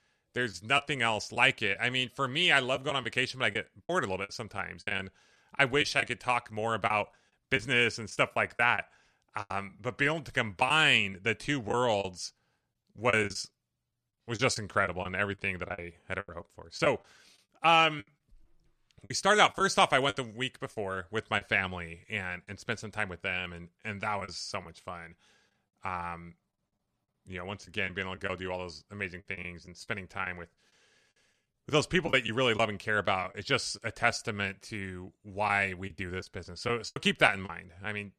there's nothing else like it i mean for me i love going on vacation but i get bored a little bit sometimes and I wish I could talk more about business and stuff like that. Um, but being able to combine the two worlds was was just incredible and everything that I had ever hoped for. So um we started out first off, I went the week before with my family and and spent some time with them and, and that was so much fun. Um you know, once again, being able to go do all those amazing things and spending time with those people that you really love and care about—it's just a testament to why we do this business. So, so keep that in mind. I mean,